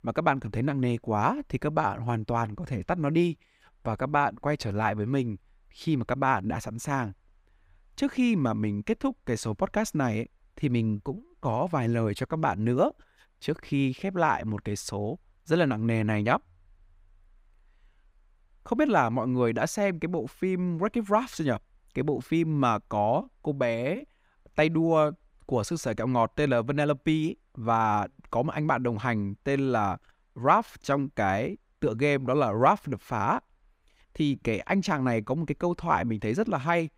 mà các bạn cảm thấy nặng nề quá thì các bạn hoàn toàn có thể tắt nó đi và các bạn quay trở lại với mình khi mà các bạn đã sẵn sàng trước khi mà mình kết thúc cái số podcast này ấy, thì mình cũng có vài lời cho các bạn nữa trước khi khép lại một cái số rất là nặng nề này nhé. Không biết là mọi người đã xem cái bộ phim wreck it Ralph chưa nhỉ? Cái bộ phim mà có cô bé tay đua của sức sở kẹo ngọt tên là Vanellope và có một anh bạn đồng hành tên là Ralph trong cái tựa game đó là Ralph được phá. Thì cái anh chàng này có một cái câu thoại mình thấy rất là hay.